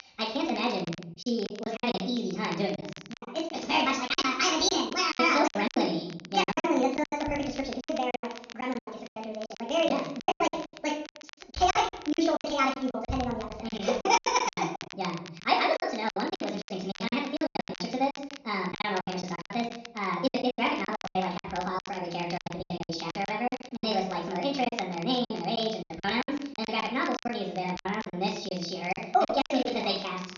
I can't imagine she was having an easy time doing this. Yeah, it's it's very much like I am a I am a demon. It's so like- gremlin-y. You yes, gremlin That's so that's the perfect description because she is very like gremlin like is her characterization. Like very yeah. very yeah. like like s- chaotic neutral to chaotic evil depending on the episode. Mm-hmm. yeah. Yeah. I, I would love to know one thing that was interesting to me, and I have a feeling I know the answer to this. Um, and I don't know if Hamish has talked about this. Uh, in the in the graphic novels, they like have profiles for every character at like the beginning of each chapter or whatever, mm-hmm. and they list like some of their interests and their name and their age and their pronouns. And in the graphic novels, Courtney uses they/them pronouns, and in this, she uses she/her. Oh, guessing it's because they cast.